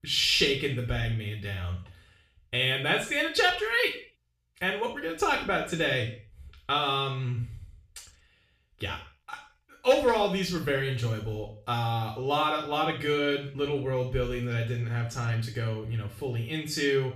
shaking the Bagman down, and that's the end of chapter eight. And what we're going to talk about today, um, yeah. Overall, these were very enjoyable. Uh, a lot, a of, lot of good little world building that I didn't have time to go, you know, fully into.